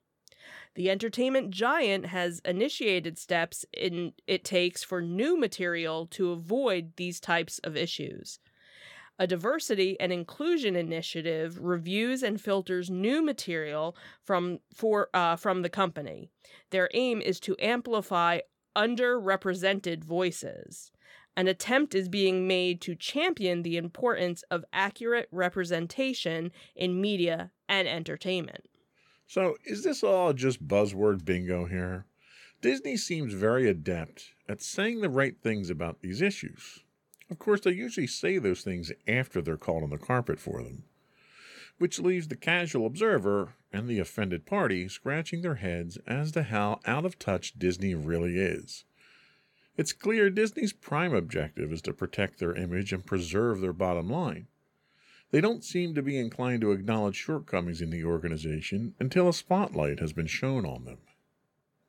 the entertainment giant has initiated steps in it takes for new material to avoid these types of issues a diversity and inclusion initiative reviews and filters new material from, for, uh, from the company. Their aim is to amplify underrepresented voices. An attempt is being made to champion the importance of accurate representation in media and entertainment. So, is this all just buzzword bingo here? Disney seems very adept at saying the right things about these issues. Of course, they usually say those things after they're called on the carpet for them, which leaves the casual observer and the offended party scratching their heads as to how out of touch Disney really is. It's clear Disney's prime objective is to protect their image and preserve their bottom line. They don't seem to be inclined to acknowledge shortcomings in the organization until a spotlight has been shown on them.